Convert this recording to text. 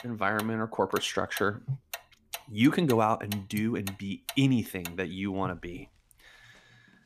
environment or corporate structure. You can go out and do and be anything that you want to be.